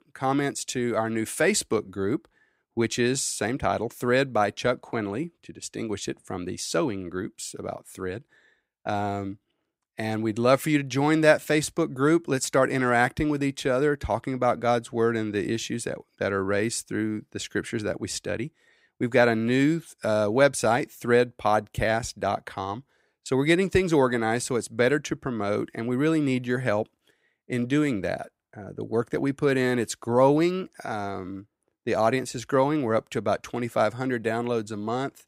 comments to our new Facebook group which is same title thread by chuck quinley to distinguish it from the sewing groups about thread um, and we'd love for you to join that facebook group let's start interacting with each other talking about god's word and the issues that that are raised through the scriptures that we study we've got a new uh, website threadpodcast.com so we're getting things organized so it's better to promote and we really need your help in doing that uh, the work that we put in it's growing um, the audience is growing. We're up to about 2,500 downloads a month.